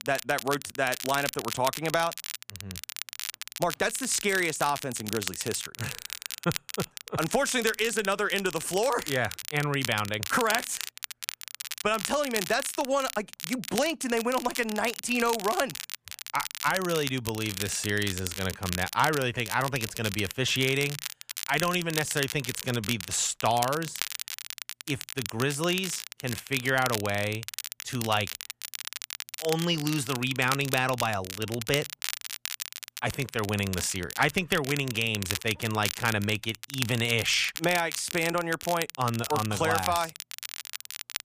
that, that wrote that lineup that we're talking about, mm-hmm. Mark. That's the scariest offense in Grizzlies history. Unfortunately, there is another end of the floor. Yeah, and rebounding. Correct. But I'm telling you, man, that's the one. Like you blinked, and they went on like a 19-0 run. I I really do believe this series is going to come down. I really think I don't think it's going to be officiating. I don't even necessarily think it's going to be the stars. If the Grizzlies can figure out a way to like only lose the rebounding battle by a little bit, I think they're winning the series. I think they're winning games if they can like kind of make it even-ish. May I expand on your point on the or on the clarify? Glass.